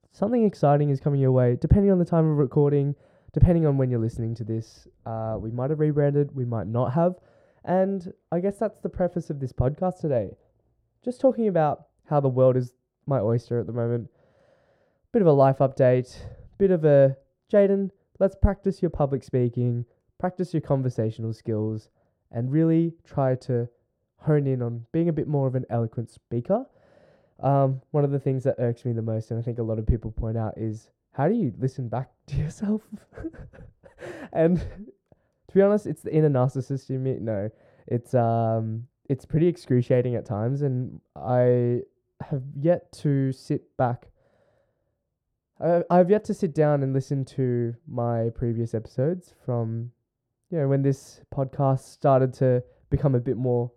something exciting is coming your way. Depending on the time of recording, depending on when you're listening to this, uh, we might have rebranded, we might not have. And I guess that's the preface of this podcast today just talking about how the world is my oyster at the moment bit of a life update bit of a jaden let's practice your public speaking practice your conversational skills and really try to hone in on being a bit more of an eloquent speaker um, one of the things that irks me the most and i think a lot of people point out is how do you listen back to yourself and to be honest it's the inner narcissist you meet no it's um it's pretty excruciating at times and i have yet to sit back i've yet to sit down and listen to my previous episodes from you know when this podcast started to become a bit more